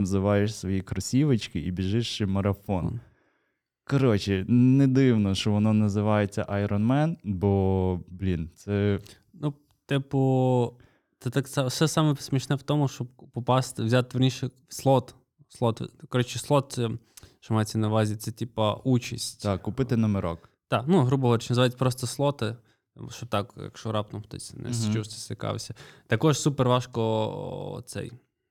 взуваєш свої кросівочки і біжиш ще марафон. Mm. Коротше, не дивно, що воно називається Iron Man, бо, блін, це. Ну, типу, це так все саме смішне в тому, щоб попасти, взяти верніше, слот. слот. Коротше, слот, що мається на увазі, це, типа, участь. Так, купити номерок. Так, ну, грубо говоря, називати просто слоти, що так, якщо раптом хтось не зчувсь стикався. Також супер важко цей.